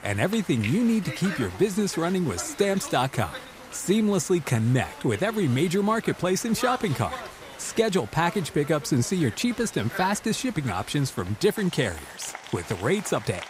and everything you need to keep your business running with stamps.com seamlessly connect with every major marketplace and shopping cart. Schedule package pickups and see your cheapest and fastest shipping options from different carriers with rates up to